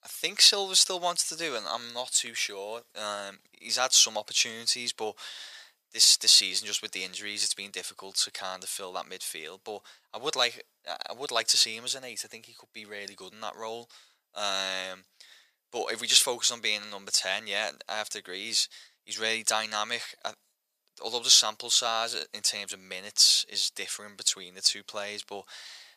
I think Silver still wants to do, and I'm not too sure. Um, he's had some opportunities, but this this season, just with the injuries, it's been difficult to kind of fill that midfield. But I would like I would like to see him as an eight. I think he could be really good in that role. Um, but if we just focus on being a number ten, yeah, I have to agree. He's he's really dynamic. I, although the sample size in terms of minutes is different between the two players, but